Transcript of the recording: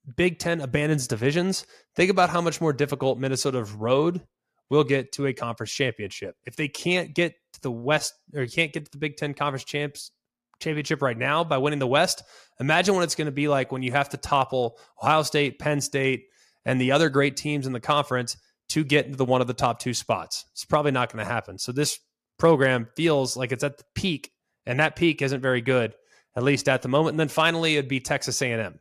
Big Ten abandons divisions. Think about how much more difficult Minnesota's road will get to a conference championship if they can't get to the West or can't get to the Big Ten conference Champs championship right now by winning the West. Imagine what it's going to be like when you have to topple Ohio State, Penn State, and the other great teams in the conference to get into the one of the top two spots. It's probably not going to happen. So this program feels like it's at the peak, and that peak isn't very good, at least at the moment. And then finally, it'd be Texas A&M